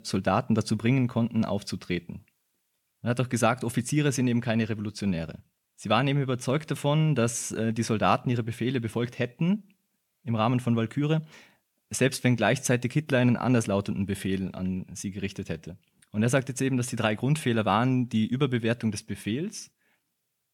Soldaten dazu bringen konnten, aufzutreten. Er hat auch gesagt, Offiziere sind eben keine Revolutionäre. Sie waren eben überzeugt davon, dass äh, die Soldaten ihre Befehle befolgt hätten im Rahmen von Valkyre selbst wenn gleichzeitig Hitler einen anderslautenden Befehl an sie gerichtet hätte. Und er sagt jetzt eben, dass die drei Grundfehler waren die Überbewertung des Befehls,